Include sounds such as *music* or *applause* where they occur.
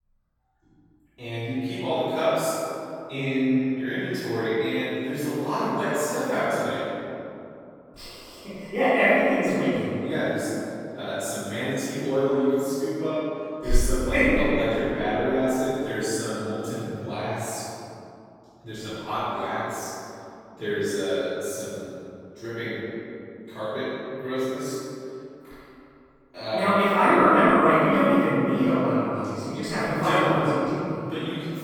and you keep all the cups in your inventory and there's a lot of wet stuff out today yeah everything's leaking yeah there's uh, some manatee oil you can scoop up there's some like *laughs* electric battery acid there's some molten glass there's some hot wax there's uh some dripping carpet grossness uh, now if i yeah. remember right you don't even need a lot of these you just have you to find the ones you do need but you can